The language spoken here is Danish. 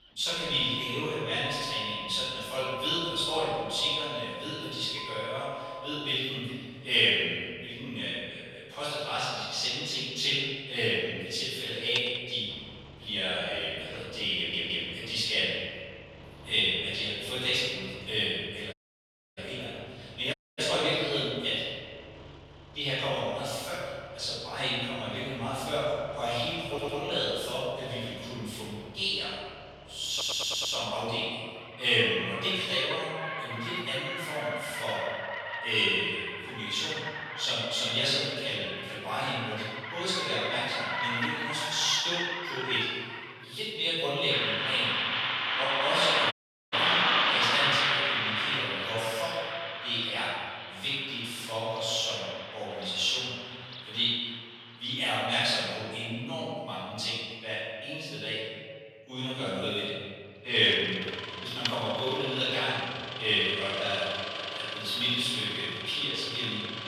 så kan vi lave awareness-træningen, sådan, at folk ved, hvad der står i politikkerne, og ved, hvad de skal gøre, ved, hvilken, øh, hvilken øh, postadresse de skal sende ting til, øh, i tilfælde af, at de bliver, øh, hvad hedder det, øh, at de skal øh, at de har fået databrud, øh, eller et eller andet. Men jeg tror i virkeligheden, at det her kommer meget før, altså bare indkommer i virkeligheden meget før, og, og er helt grundlaget for, at vi vil kunne fungere som afdeling. Øhm, og det kræver en lidt anden form for kommunikation, øh, som, som jeg så vil kalde, kalde bare en, hvor de både skal være opmærksomme, men i virkeligheden også forstå på et lidt mere grundlæggende plan, og også at vi er i stand til at kommunikere, hvorfor det er vigtigt for os som organisation. Fordi vi er opmærksomme på enormt mange ting hver eneste dag, uden at gøre noget ved det. Øhm, hvis man kommer gående ned ad gangen, øh, og der er blevet smidt et stykke papir, så bliver vi